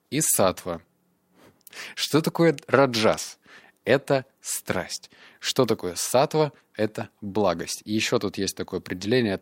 и сатва. Что такое раджас? Это страсть. Что такое сатва? Это благость. И еще тут есть такое определение